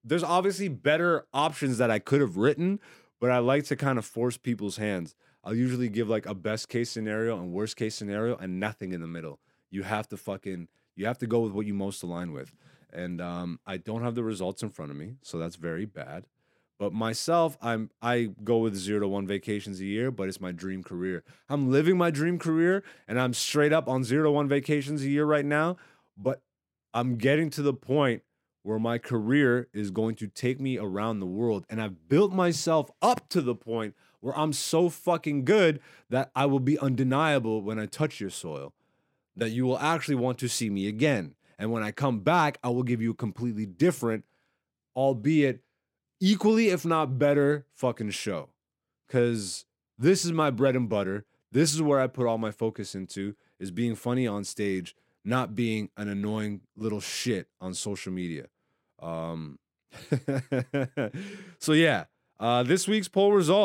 there's obviously better options that I could have written, but I like to kind of force people's hands. I'll usually give like a best case scenario and worst case scenario, and nothing in the middle. You have to fucking you have to go with what you most align with. And um, I don't have the results in front of me, so that's very bad. But myself, I'm I go with zero to one vacations a year, but it's my dream career. I'm living my dream career, and I'm straight up on zero to one vacations a year right now. But I'm getting to the point where my career is going to take me around the world and i've built myself up to the point where i'm so fucking good that i will be undeniable when i touch your soil that you will actually want to see me again and when i come back i will give you a completely different albeit equally if not better fucking show cuz this is my bread and butter this is where i put all my focus into is being funny on stage not being an annoying little shit on social media um. so yeah. Uh this week's poll